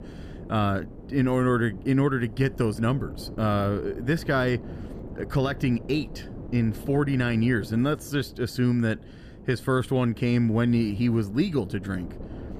in order to, in order to get those numbers. Uh, this guy collecting eight in forty nine years, and let's just assume that his first one came when he, he was legal to drink.